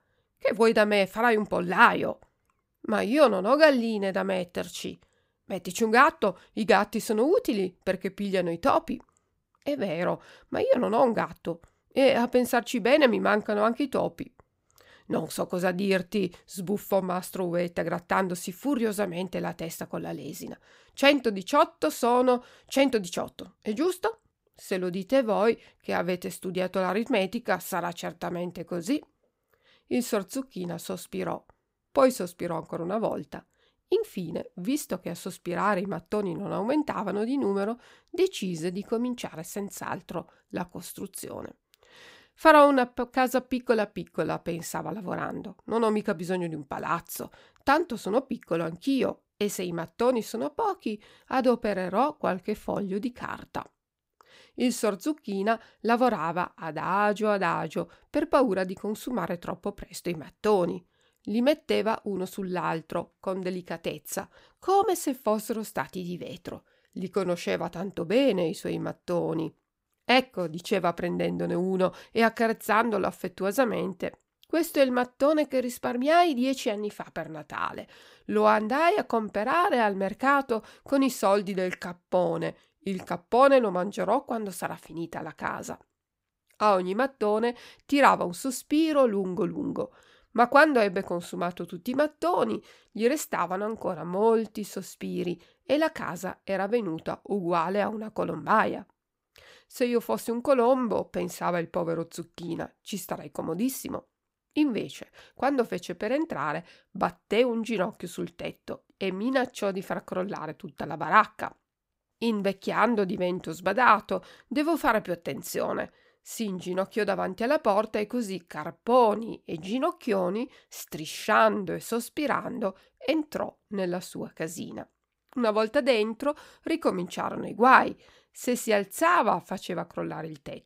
Che vuoi da me farai un pollaio? Ma io non ho galline da metterci. Mettici un gatto, i gatti sono utili perché pigliano i topi. È vero, ma io non ho un gatto. E a pensarci bene mi mancano anche i topi. Non so cosa dirti, sbuffò Mastro Uetta, grattandosi furiosamente la testa con la lesina. 118 sono. 118 è giusto? Se lo dite voi, che avete studiato l'aritmetica, sarà certamente così. Il sorzucchina sospirò, poi sospirò ancora una volta. Infine, visto che a sospirare i mattoni non aumentavano di numero, decise di cominciare senz'altro la costruzione. «Farò una p- casa piccola piccola», pensava lavorando, «non ho mica bisogno di un palazzo, tanto sono piccolo anch'io e se i mattoni sono pochi adopererò qualche foglio di carta». Il sor Zucchina lavorava ad agio ad agio per paura di consumare troppo presto i mattoni. Li metteva uno sull'altro con delicatezza, come se fossero stati di vetro. Li conosceva tanto bene i suoi mattoni. Ecco, diceva prendendone uno e accarezzandolo affettuosamente, questo è il mattone che risparmiai dieci anni fa per Natale. Lo andai a comperare al mercato con i soldi del cappone. Il cappone lo mangerò quando sarà finita la casa. A ogni mattone tirava un sospiro lungo lungo. Ma quando ebbe consumato tutti i mattoni gli restavano ancora molti sospiri, e la casa era venuta uguale a una colombaia. «Se io fossi un colombo», pensava il povero Zucchina, «ci starei comodissimo». Invece, quando fece per entrare, batté un ginocchio sul tetto e minacciò di far crollare tutta la baracca. Invecchiando divento sbadato, «devo fare più attenzione». Si inginocchiò davanti alla porta e così Carponi e Ginocchioni, strisciando e sospirando, entrò nella sua casina. Una volta dentro, ricominciarono i guai. Se si alzava faceva crollare il